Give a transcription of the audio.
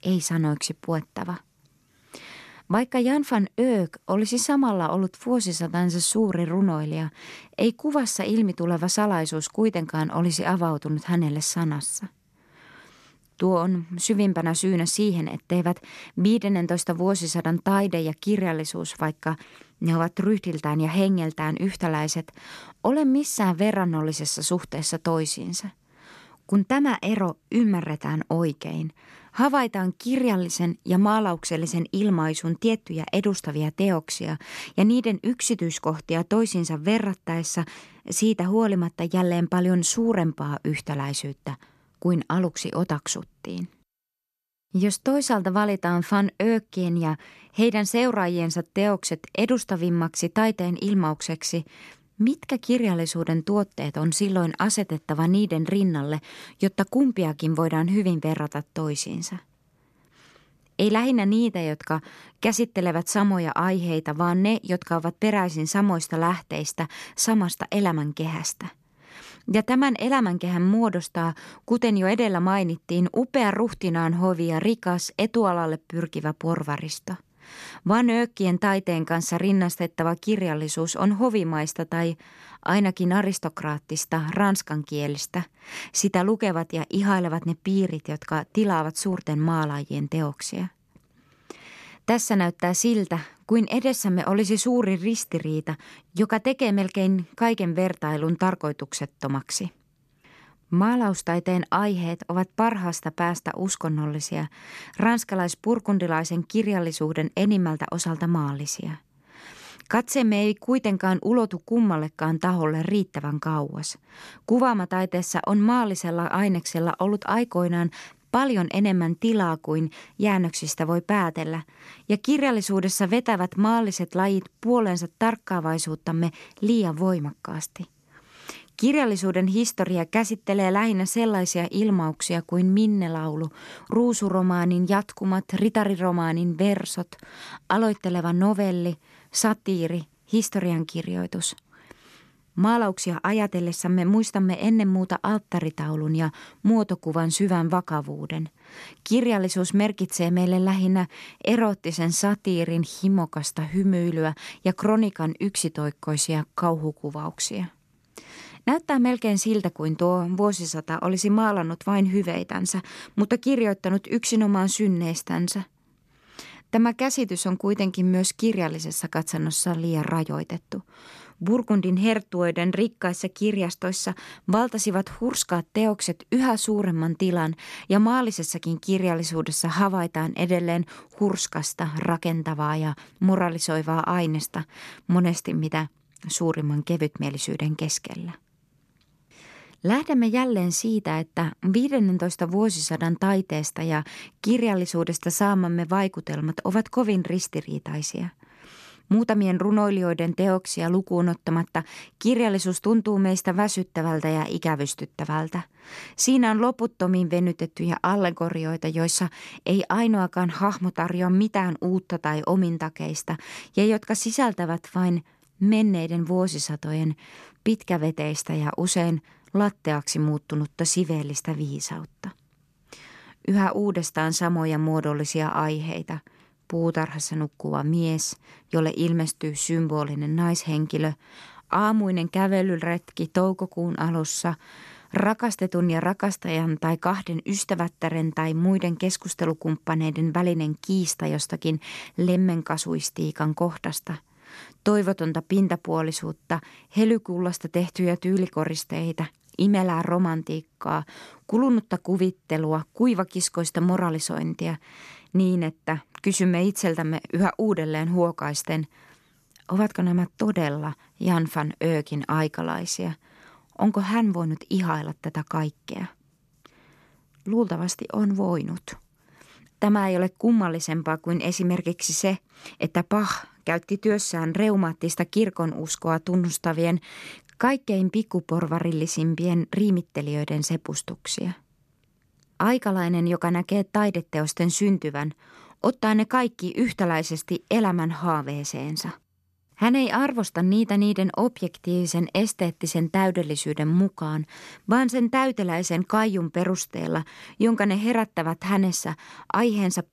ei sanoiksi puettava. Vaikka Jan van Öök olisi samalla ollut vuosisatansa suuri runoilija, ei kuvassa ilmituleva salaisuus kuitenkaan olisi avautunut hänelle sanassa. Tuo on syvimpänä syynä siihen, etteivät 15. vuosisadan taide ja kirjallisuus, vaikka ne ovat ryhdiltään ja hengeltään yhtäläiset, ole missään verrannollisessa suhteessa toisiinsa. Kun tämä ero ymmärretään oikein, havaitaan kirjallisen ja maalauksellisen ilmaisun tiettyjä edustavia teoksia ja niiden yksityiskohtia toisiinsa verrattaessa siitä huolimatta jälleen paljon suurempaa yhtäläisyyttä kuin aluksi otaksuttiin. Jos toisaalta valitaan fan öökkien ja heidän seuraajiensa teokset edustavimmaksi taiteen ilmaukseksi, mitkä kirjallisuuden tuotteet on silloin asetettava niiden rinnalle, jotta kumpiakin voidaan hyvin verrata toisiinsa? Ei lähinnä niitä, jotka käsittelevät samoja aiheita, vaan ne, jotka ovat peräisin samoista lähteistä samasta elämän kehästä. Ja tämän elämänkehän muodostaa, kuten jo edellä mainittiin, upea ruhtinaan hovi rikas etualalle pyrkivä porvaristo. Vanöökkien taiteen kanssa rinnastettava kirjallisuus on hovimaista tai ainakin aristokraattista ranskankielistä. Sitä lukevat ja ihailevat ne piirit, jotka tilaavat suurten maalaajien teoksia. Tässä näyttää siltä, kuin edessämme olisi suuri ristiriita, joka tekee melkein kaiken vertailun tarkoituksettomaksi. Maalaustaiteen aiheet ovat parhaasta päästä uskonnollisia, ranskalaispurkundilaisen kirjallisuuden enimmältä osalta maallisia. Katsemme ei kuitenkaan ulotu kummallekaan taholle riittävän kauas. Kuvaamataiteessa on maallisella aineksella ollut aikoinaan paljon enemmän tilaa kuin jäännöksistä voi päätellä, ja kirjallisuudessa vetävät maalliset lajit puolensa tarkkaavaisuuttamme liian voimakkaasti. Kirjallisuuden historia käsittelee lähinnä sellaisia ilmauksia kuin minnelaulu, ruusuromaanin jatkumat, ritariromaanin versot, aloitteleva novelli, satiiri, historiankirjoitus – Maalauksia ajatellessamme muistamme ennen muuta alttaritaulun ja muotokuvan syvän vakavuuden. Kirjallisuus merkitsee meille lähinnä erottisen satiirin himokasta hymyilyä ja kronikan yksitoikkoisia kauhukuvauksia. Näyttää melkein siltä kuin tuo vuosisata olisi maalannut vain hyveitänsä, mutta kirjoittanut yksinomaan synneistänsä. Tämä käsitys on kuitenkin myös kirjallisessa katsannossa liian rajoitettu. Burgundin herttuoiden rikkaissa kirjastoissa valtasivat hurskaat teokset yhä suuremman tilan ja maallisessakin kirjallisuudessa havaitaan edelleen hurskasta, rakentavaa ja moralisoivaa aineesta, monesti mitä suurimman kevytmielisyyden keskellä. Lähdemme jälleen siitä, että 15. vuosisadan taiteesta ja kirjallisuudesta saamamme vaikutelmat ovat kovin ristiriitaisia. Muutamien runoilijoiden teoksia lukuun ottamatta kirjallisuus tuntuu meistä väsyttävältä ja ikävystyttävältä. Siinä on loputtomiin venytettyjä allegorioita, joissa ei ainoakaan hahmo tarjoa mitään uutta tai omintakeista, ja jotka sisältävät vain menneiden vuosisatojen pitkäveteistä ja usein latteaksi muuttunutta siveellistä viisautta. Yhä uudestaan samoja muodollisia aiheita – puutarhassa nukkuva mies, jolle ilmestyy symbolinen naishenkilö, aamuinen kävelyretki toukokuun alussa, rakastetun ja rakastajan tai kahden ystävättären tai muiden keskustelukumppaneiden välinen kiista jostakin lemmenkasuistiikan kohdasta. Toivotonta pintapuolisuutta, helykullasta tehtyjä tyylikoristeita, imelää romantiikkaa, kulunutta kuvittelua, kuivakiskoista moralisointia, niin että Kysymme itseltämme yhä uudelleen huokaisten, ovatko nämä todella Jan van Öökin aikalaisia? Onko hän voinut ihailla tätä kaikkea? Luultavasti on voinut. Tämä ei ole kummallisempaa kuin esimerkiksi se, että pah käytti työssään reumaattista kirkonuskoa tunnustavien kaikkein pikuporvarillisimpien riimittelijöiden sepustuksia. Aikalainen, joka näkee taideteosten syntyvän, ottaa ne kaikki yhtäläisesti elämän haaveeseensa. Hän ei arvosta niitä niiden objektiivisen esteettisen täydellisyyden mukaan, vaan sen täyteläisen kaijun perusteella, jonka ne herättävät hänessä aiheensa